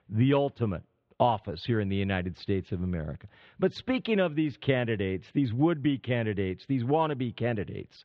the ultimate office here in the United States of America. But speaking of these candidates, these would be candidates, these wannabe candidates,